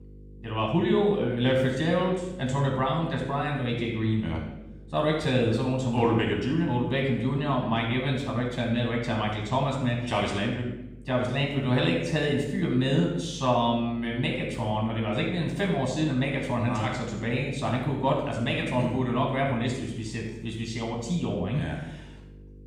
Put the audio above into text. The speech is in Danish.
Ja, du har Julio, øh, Larry Fitzgerald, Antonio Brown, Des Bryant og AJ Green. Ja. Så har du ikke taget sådan nogen som... Odell Beckham Jr.? Odell Beckham Jr., Mike Evans har du ikke taget med, du har ikke taget Michael Thomas med. Jarvis Landry? Jarvis Landry, du har heller ikke taget en fyr med som Megatron, og det var altså ikke mere end fem år siden, at Megatron Nej. han trak sig tilbage, så han kunne godt, altså Megatron burde nok være på en liste, hvis vi ser, hvis vi ser over 10 år, ikke? Ja.